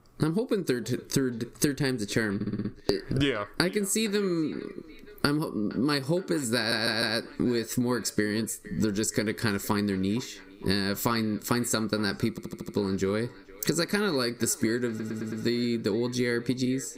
I'm hoping third, third, third time's a charm. Yeah. I can see them... I'm ho- my hope is that with more experience, they're just gonna kind of find their niche, uh, find find something that people enjoy. Cause I kind of like the spirit of the the old JRPGs, uh,